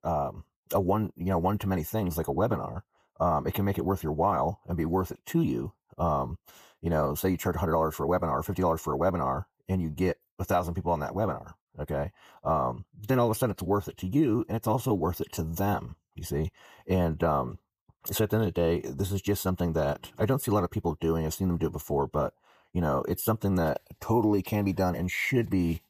a one you know one to many things like a webinar um, it can make it worth your while and be worth it to you um, you know, say you charge a hundred dollars for a webinar, or fifty dollars for a webinar, and you get a thousand people on that webinar. Okay, um, then all of a sudden it's worth it to you, and it's also worth it to them, you see. And, um, so at the end of the day, this is just something that I don't see a lot of people doing, I've seen them do it before, but you know, it's something that totally can be done and should be